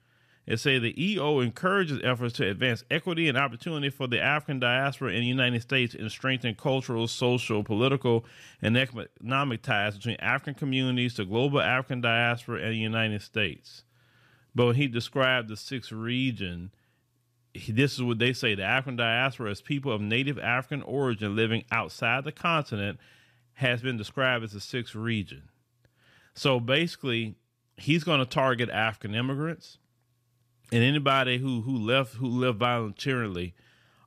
It say the EO encourages efforts to advance equity and opportunity for the African diaspora in the United States and strengthen cultural, social, political, and economic ties between African communities the global African diaspora and the United States. But when he described the six region, this is what they say the african diaspora as people of native african origin living outside the continent has been described as a sixth region so basically he's going to target african immigrants and anybody who who left who lived voluntarily